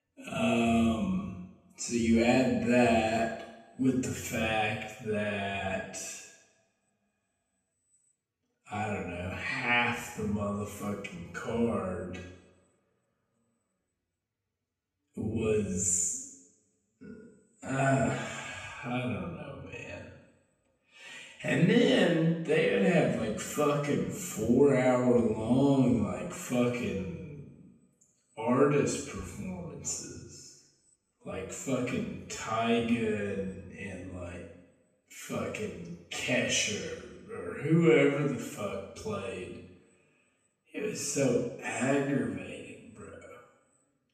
Um so you add that with the fact that I don't know half the motherfucking card was uh I don't know man. And then they would have like fucking 4 hour long like fucking artist performances like fucking Tyga and, and like fucking kesher or whoever the fuck played it was so aggravating bro